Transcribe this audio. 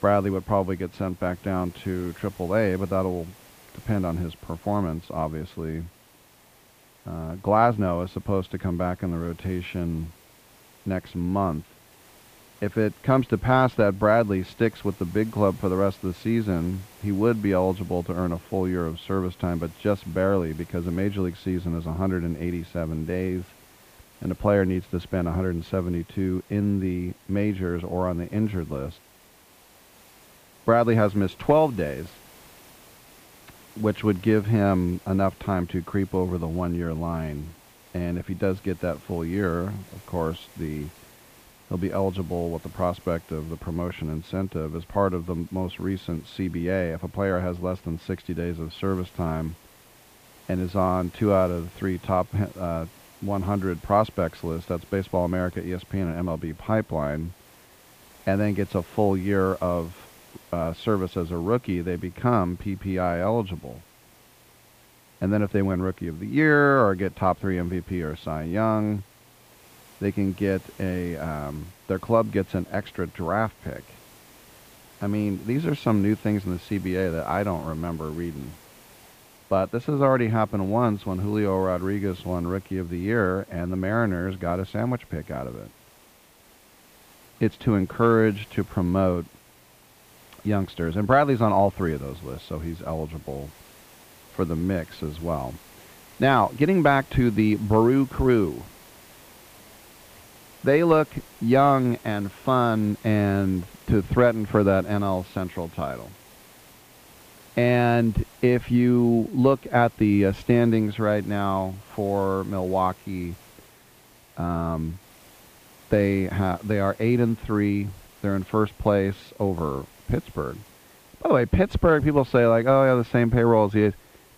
Bradley would probably get sent back down to Triple A, but that'll... Depend on his performance, obviously. Uh, Glasnow is supposed to come back in the rotation next month. If it comes to pass that Bradley sticks with the big club for the rest of the season, he would be eligible to earn a full year of service time, but just barely, because a major league season is 187 days, and a player needs to spend 172 in the majors or on the injured list. Bradley has missed 12 days which would give him enough time to creep over the one-year line and if he does get that full year of course the, he'll be eligible with the prospect of the promotion incentive as part of the most recent cba if a player has less than 60 days of service time and is on two out of the three top uh, 100 prospects list that's baseball america espn and mlb pipeline and then gets a full year of uh, service as a rookie, they become PPI eligible. And then, if they win rookie of the year or get top three MVP or Cy Young, they can get a, um, their club gets an extra draft pick. I mean, these are some new things in the CBA that I don't remember reading. But this has already happened once when Julio Rodriguez won rookie of the year and the Mariners got a sandwich pick out of it. It's to encourage, to promote, Youngsters and Bradley's on all three of those lists, so he's eligible for the mix as well. Now, getting back to the Baru Crew, they look young and fun and to threaten for that NL Central title. And if you look at the standings right now for Milwaukee, um, they have they are eight and three. They're in first place over. Pittsburgh. By the way, Pittsburgh people say like, oh yeah, the same payroll as he is.